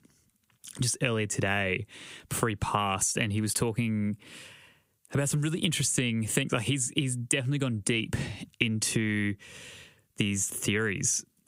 just earlier today, pre-past, and he was talking about some really interesting things. Like he's he's definitely gone deep into these theories,